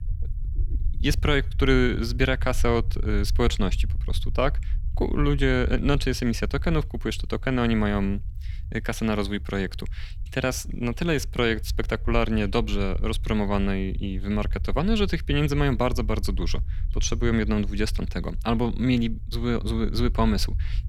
jest projekt, który zbiera kasę od społeczności po prostu, tak? Ludzie, znaczy jest emisja tokenów, kupujesz te tokeny, oni mają kasę na rozwój projektu. I teraz na tyle jest projekt spektakularnie dobrze rozpromowany i wymarketowany, że tych pieniędzy mają bardzo, bardzo dużo. Potrzebują jedną dwudziestą tego. Albo mieli zły, zły, zły pomysł.